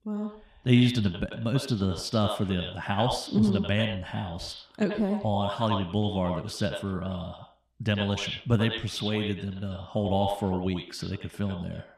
Wow! They used an most of the stuff for the the house mm-hmm. was an abandoned house, okay, on Hollywood Boulevard that was set for uh, demolition, but they persuaded them to hold off for a week so they could film there.